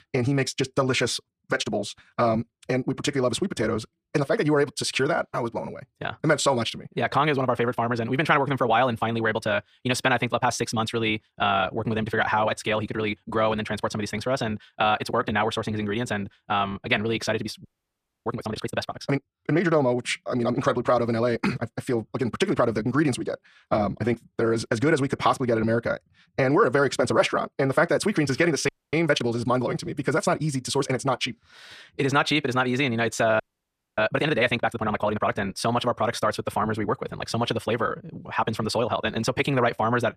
And he makes just delicious vegetables. Um, and we particularly love his sweet potatoes. And the fact that you were able to secure that, I was blown away. Yeah. It meant so much to me. Yeah. Kong is one of our favorite farmers. And we've been trying to work with him for a while. And finally, we're able to, you know, spend, I think, the past six months really. Uh, working with him to figure out how at scale he could really grow and then transport some of these things for us. And uh, it's worked. And now we're sourcing his ingredients. And um, again, really excited to be working with someone that just creates the best products. I mean, in Major Majordomo, which I mean, I'm incredibly proud of in LA, I, I feel, again, particularly proud of the ingredients we get. Um, I think they're as, as good as we could possibly get in America. And we're a very expensive restaurant. And the fact that Sweet Greens is getting the same vegetables is mind blowing to me because that's not easy to source and it's not cheap. It is not cheap. It is not easy. And, you know, it's, uh, but at the end of the day, I think back to the point around like quality in the product. And so much of our product starts with the farmers we work with. And like so much of the flavor happens from the soil health. And, and so picking the right farmers that